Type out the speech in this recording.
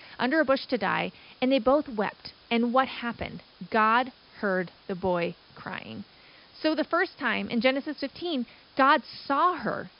under a bush to die and they both wept and what happened god heard the boy crying so the first time in genesis 15 god saw her